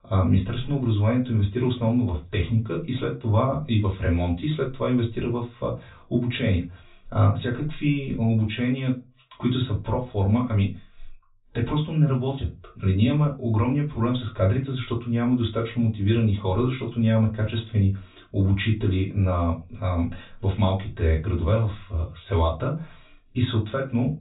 Министерството на образованието инвестира основно в техника и след това и в ремонти, след това инвестира в обучение. А всякакви обучения, които са проформа, ами. Те просто не работят. Ние имаме огромния проблем с кадрите, защото нямаме достатъчно мотивирани хора, защото нямаме качествени обучители на, в малките градове, в селата. И съответно,